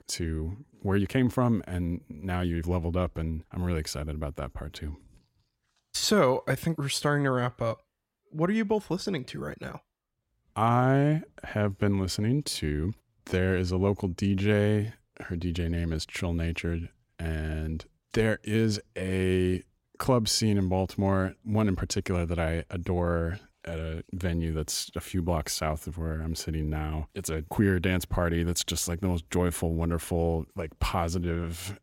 to where you came from and now you've leveled up and I'm really excited about that part too so I think we're starting to wrap up what are you both listening to right now I have been listening to there is a local DJ her DJ name is chill natured and there is a club scene in Baltimore, one in particular that I adore at a venue that's a few blocks south of where I'm sitting now. It's a queer dance party that's just like the most joyful, wonderful, like positive,